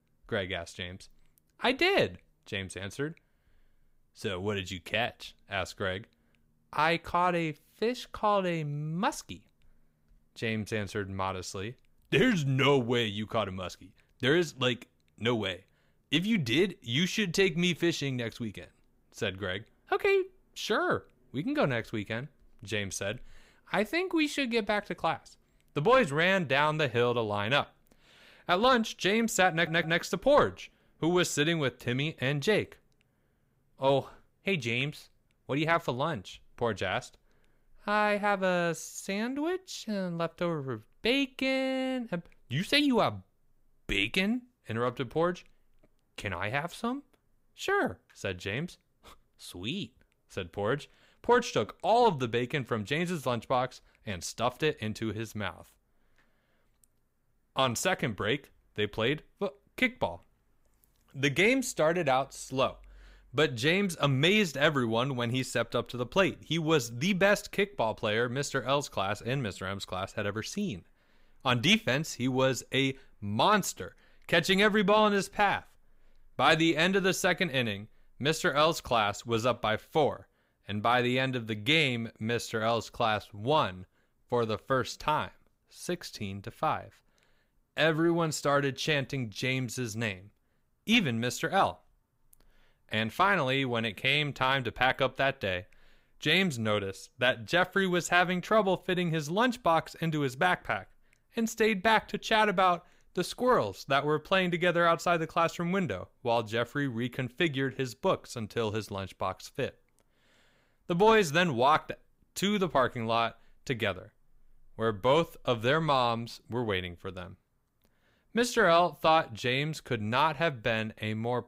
Greg asked James. I did, James answered. So what did you catch? asked Greg. I caught a fish called a musky. James answered modestly. There's no way you caught a muskie. There is like no way. If you did, you should take me fishing next weekend, said Greg. Okay, sure. We can go next weekend, James said. I think we should get back to class. The boys ran down the hill to line up. At lunch, James sat next to Porge, who was sitting with Timmy and Jake. Oh, hey, James. What do you have for lunch? Porge asked. I have a sandwich and leftover bacon. You say you have bacon, interrupted Porge. Can I have some? Sure, said James. Sweet, said Porge. Porch took all of the bacon from James's lunchbox and stuffed it into his mouth. On second break, they played kickball. The game started out slow, but James amazed everyone when he stepped up to the plate. He was the best kickball player Mr. L's class and Mr. M's class had ever seen. On defense, he was a monster, catching every ball in his path. By the end of the second inning, Mr. L's class was up by four. And by the end of the game mister L's class won for the first time sixteen to five. Everyone started chanting James's name. Even mister L. And finally, when it came time to pack up that day, James noticed that Jeffrey was having trouble fitting his lunchbox into his backpack and stayed back to chat about the squirrels that were playing together outside the classroom window while Jeffrey reconfigured his books until his lunchbox fit. The boys then walked to the parking lot together, where both of their moms were waiting for them. Mr. L thought James could not have been a more